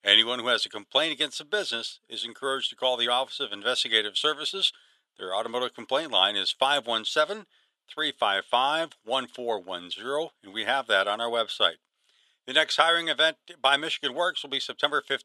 Anyone who has a complaint against the business is encouraged to call the Office of Investigative Services. Their automotive complaint line is 517 355 1410, and we have that on our website. The next hiring event by Michigan Works will be September